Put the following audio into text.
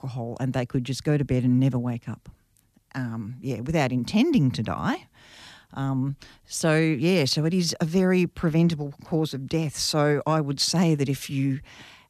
and they could just go to bed and never wake up. Um, yeah, without intending to die. Um, so yeah, so it is a very preventable cause of death. So I would say that if you